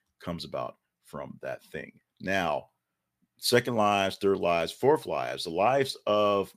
comes about from that thing. Now, Second lives, third lives, fourth lives—the lives of